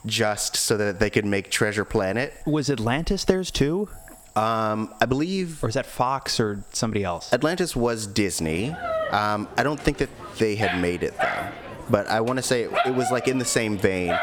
just so that they could make Treasure Planet. Was Atlantis theirs too? Um, I believe. Or is that Fox or somebody else? Atlantis was Disney. Um, I don't think that they had made it though. But I want to say it, it was like in the same vein,